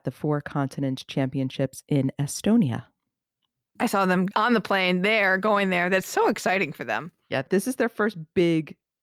the Four Continents Championships in Estonia. I saw them on the plane there, going there. That's so exciting for them. Yeah, this is their first big